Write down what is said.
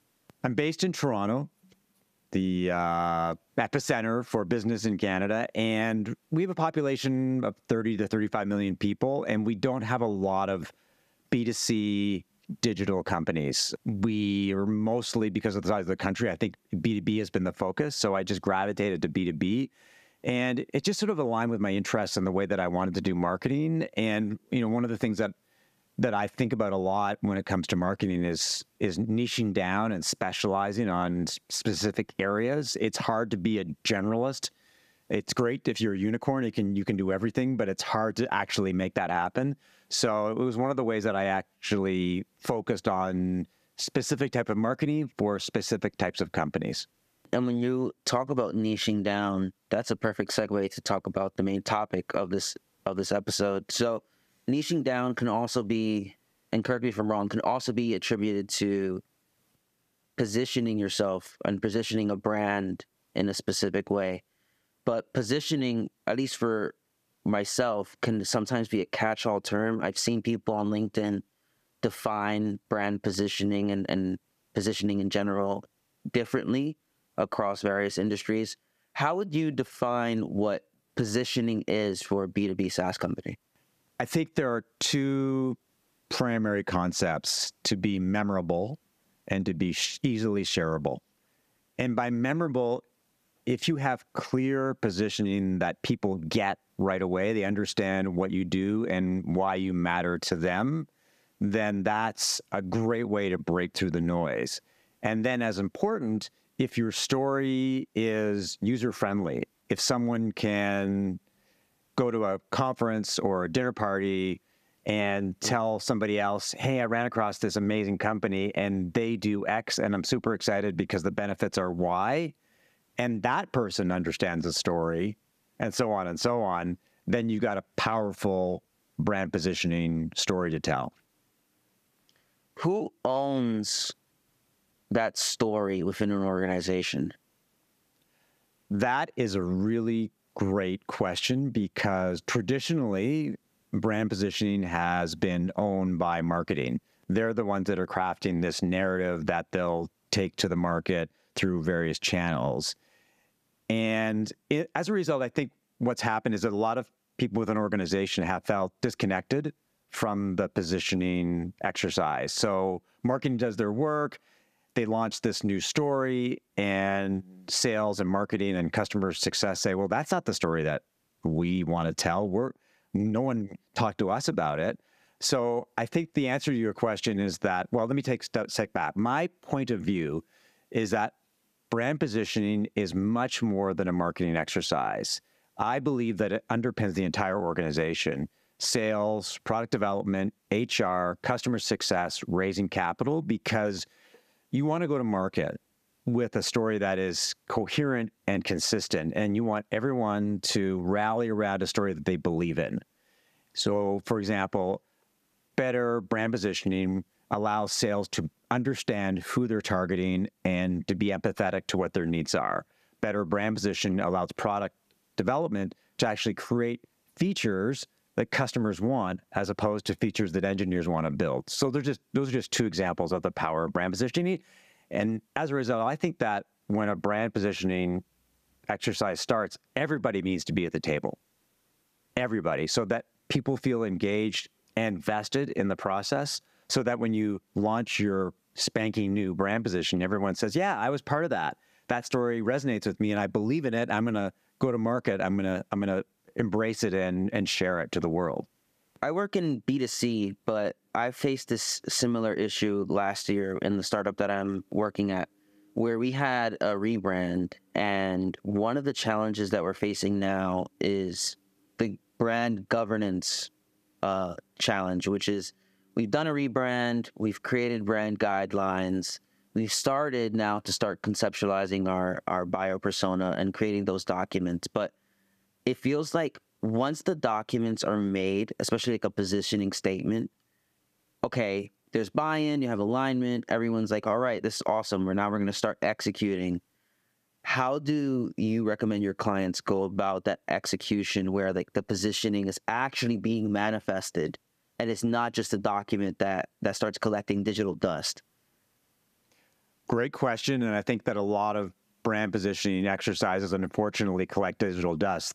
I'm based in Toronto, the uh, epicenter for business in Canada, and we have a population of 30 to 35 million people, and we don't have a lot of B2C digital companies. We are mostly because of the size of the country, I think B2B has been the focus. So I just gravitated to B2B. And it just sort of aligned with my interests and in the way that I wanted to do marketing. And you know, one of the things that that I think about a lot when it comes to marketing is is niching down and specializing on specific areas. It's hard to be a generalist. It's great if you're a unicorn, you can you can do everything, but it's hard to actually make that happen so it was one of the ways that i actually focused on specific type of marketing for specific types of companies and when you talk about niching down that's a perfect segue to talk about the main topic of this of this episode so niching down can also be and correct me if i'm wrong can also be attributed to positioning yourself and positioning a brand in a specific way but positioning at least for Myself can sometimes be a catch all term. I've seen people on LinkedIn define brand positioning and, and positioning in general differently across various industries. How would you define what positioning is for a B2B SaaS company? I think there are two primary concepts to be memorable and to be easily shareable. And by memorable, if you have clear positioning that people get. Right away, they understand what you do and why you matter to them, then that's a great way to break through the noise. And then, as important, if your story is user friendly, if someone can go to a conference or a dinner party and tell somebody else, Hey, I ran across this amazing company and they do X and I'm super excited because the benefits are Y, and that person understands the story. And so on, and so on, then you've got a powerful brand positioning story to tell. Who owns that story within an organization? That is a really great question because traditionally, brand positioning has been owned by marketing. They're the ones that are crafting this narrative that they'll take to the market through various channels. And it, as a result, I think what's happened is that a lot of people with an organization have felt disconnected from the positioning exercise. So, marketing does their work, they launch this new story, and sales and marketing and customer success say, Well, that's not the story that we want to tell. We're No one talked to us about it. So, I think the answer to your question is that, well, let me take a step, step back. My point of view is that. Brand positioning is much more than a marketing exercise. I believe that it underpins the entire organization sales, product development, HR, customer success, raising capital, because you want to go to market with a story that is coherent and consistent, and you want everyone to rally around a story that they believe in. So, for example, better brand positioning allows sales to. Understand who they're targeting and to be empathetic to what their needs are. Better brand positioning allows product development to actually create features that customers want, as opposed to features that engineers want to build. So they're just those are just two examples of the power of brand positioning. And as a result, I think that when a brand positioning exercise starts, everybody needs to be at the table. Everybody, so that people feel engaged and vested in the process, so that when you launch your spanking new brand position everyone says yeah i was part of that that story resonates with me and i believe in it i'm going to go to market i'm going to i'm going to embrace it and and share it to the world i work in b2c but i faced this similar issue last year in the startup that i'm working at where we had a rebrand and one of the challenges that we're facing now is the brand governance uh challenge which is we've done a rebrand we've created brand guidelines we've started now to start conceptualizing our our bio persona and creating those documents but it feels like once the documents are made especially like a positioning statement okay there's buy-in you have alignment everyone's like all right this is awesome we're now we're going to start executing how do you recommend your clients go about that execution where like the positioning is actually being manifested and it's not just a document that, that starts collecting digital dust great question and i think that a lot of brand positioning exercises unfortunately collect digital dust